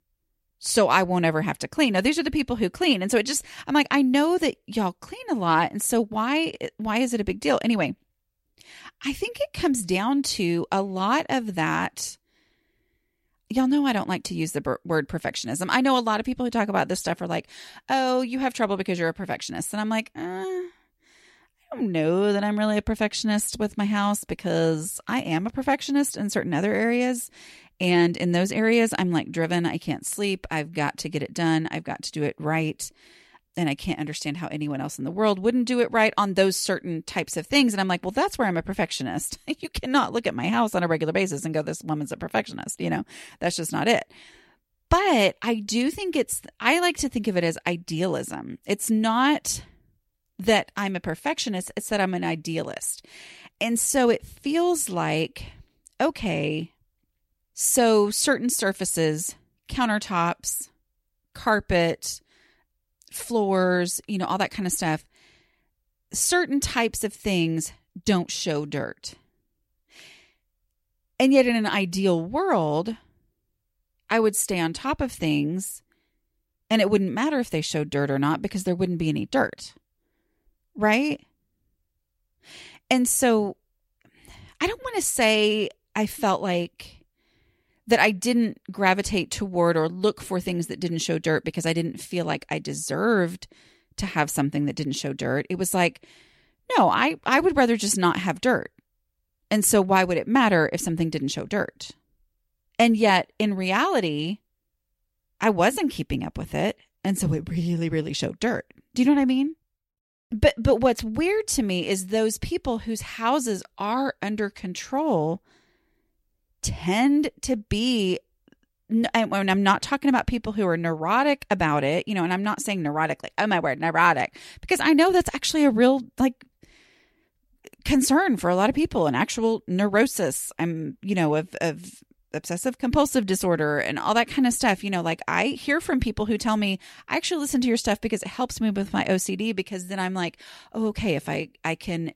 so i won't ever have to clean. Now these are the people who clean. And so it just I'm like, i know that y'all clean a lot and so why why is it a big deal? Anyway, i think it comes down to a lot of that. Y'all know i don't like to use the word perfectionism. I know a lot of people who talk about this stuff are like, "Oh, you have trouble because you're a perfectionist." And i'm like, "Uh, eh. Know that I'm really a perfectionist with my house because I am a perfectionist in certain other areas. And in those areas, I'm like driven. I can't sleep. I've got to get it done. I've got to do it right. And I can't understand how anyone else in the world wouldn't do it right on those certain types of things. And I'm like, well, that's where I'm a perfectionist. You cannot look at my house on a regular basis and go, this woman's a perfectionist. You know, that's just not it. But I do think it's, I like to think of it as idealism. It's not. That I'm a perfectionist, it's that I'm an idealist. And so it feels like, okay, so certain surfaces, countertops, carpet, floors, you know, all that kind of stuff, certain types of things don't show dirt. And yet, in an ideal world, I would stay on top of things and it wouldn't matter if they showed dirt or not because there wouldn't be any dirt. Right. And so I don't want to say I felt like that I didn't gravitate toward or look for things that didn't show dirt because I didn't feel like I deserved to have something that didn't show dirt. It was like, no, I, I would rather just not have dirt. And so, why would it matter if something didn't show dirt? And yet, in reality, I wasn't keeping up with it. And so, it really, really showed dirt. Do you know what I mean? But, but what's weird to me is those people whose houses are under control tend to be, and I'm not talking about people who are neurotic about it, you know. And I'm not saying neurotic, like oh my word, neurotic, because I know that's actually a real like concern for a lot of people, an actual neurosis. I'm you know of of obsessive compulsive disorder and all that kind of stuff you know like i hear from people who tell me i actually listen to your stuff because it helps me with my ocd because then i'm like oh, okay if i i can